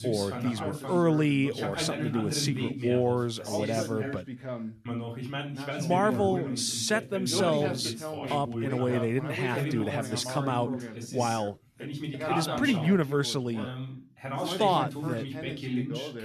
or these were early or something to do with secret wars or whatever, but Marvel set themselves up in a way they didn't have to to have this come out while it is pretty universally thought that.